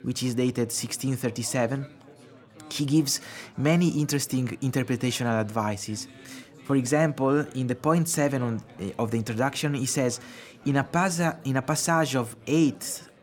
which is dated 1637 he gives many interesting interpretational advices for example in the point 7 uh, of the introduction he says in a paza in a passage of 8 th